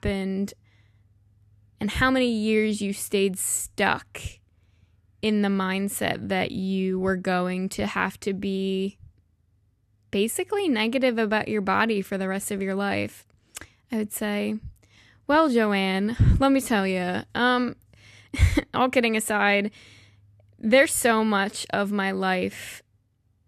and how many years you stayed stuck in the mindset that you were going to have to be basically negative about your body for the rest of your life, I would say. Well, Joanne, let me tell you, um, all kidding aside, there's so much of my life,